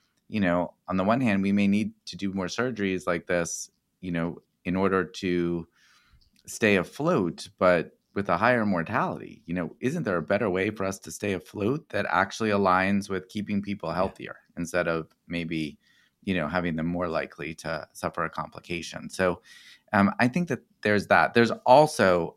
you know, on the one hand, we may need to do more surgeries like this, you know, in order to stay afloat, but with a higher mortality, you know, isn't there a better way for us to stay afloat that actually aligns with keeping people healthier? Yeah instead of maybe you know having them more likely to suffer a complication so um, i think that there's that there's also